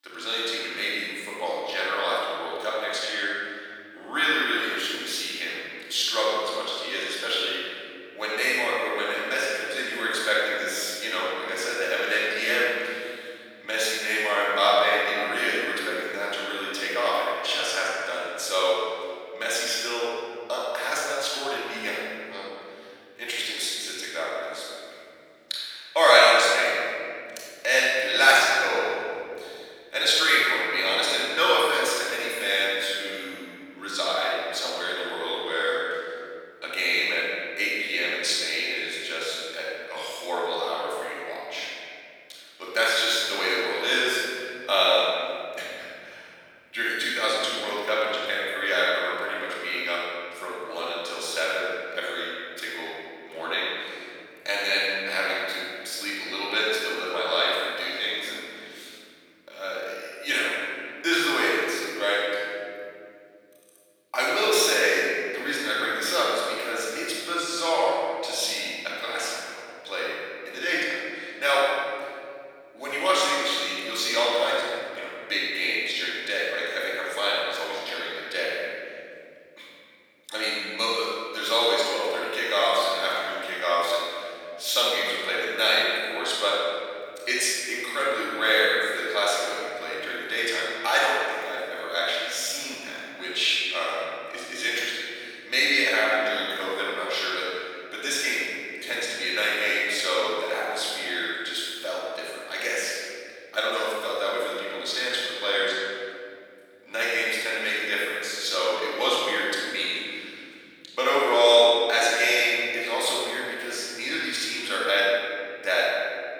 the Brazilian team and maybe even football in general after the World Cup next year. Really, really interesting to see him struggle as much as he is, especially when Neymar or when Messi comes in. You were expecting this, you know, like I said, the M M&M and Messi, Neymar, Mbappe, and Di Maria, you were expecting that to really take off, and it just hasn't done it. So Messi still uh, has not scored in Liga. Well, interesting statistic that one is. All right, on to Spain. El Clásico. And a strange one, to be honest. And no offense to any fans who reside somewhere in the world where a game at 8 p.m. in Spain is just at a horrible hour for you to watch. Look, that's just the way the world is. Um, during the 2002 World Cup in Japan and Korea, I remember pretty much being up from 1 until 7 every single morning and then having to sleep a little bit and still live my life and do things. And, uh, you know, this is the way it is, right? I will say the reason I bring this up is because it's bizarre to see a Classico played in the daytime. Now, when you watch the english league you'll see all kinds of you know big games during the day right the fa cup final is always during the day i mean mo- uh, there's always 1230 kickoffs and afternoon kickoffs and some games are played at night of course but it's incredibly rare for the classico to be played during the daytime i don't think i've ever actually seen that which um, is, is interesting maybe it happened during covid i'm not sure but but this game Tends to be a night game, so the atmosphere just felt different. I guess. I don't know if it felt that way for the people in the stands, for the players. Night games tend to make a difference. So it was weird to me. But overall, as a game, it's also weird because neither of these teams are at that